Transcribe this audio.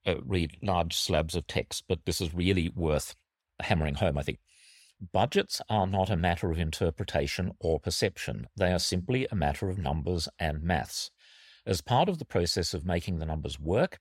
read large slabs of text but this is really worth hammering home i think budgets are not a matter of interpretation or perception they are simply a matter of numbers and maths as part of the process of making the numbers work